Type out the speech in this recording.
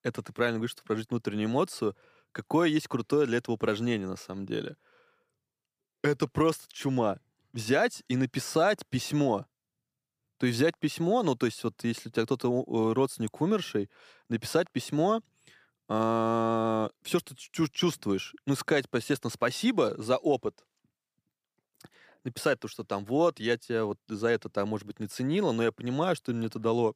Это ты правильно говоришь, что прожить внутреннюю эмоцию. Какое есть крутое для этого упражнение на самом деле? Это просто чума. Взять и написать письмо. То есть взять письмо, ну то есть вот если у тебя кто-то родственник умерший, написать письмо Uh, все, что ты чувствуешь. Ну, сказать, естественно, спасибо за опыт. Написать то, что там, вот, я тебя вот за это, там, может быть, не ценила, но я понимаю, что мне это дало